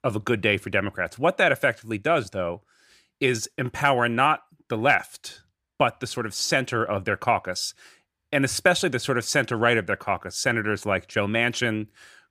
of a good day for Democrats. What that effectively does, though, is empower not the left, but the sort of center of their caucus, and especially the sort of center right of their caucus. Senators like Joe Manchin,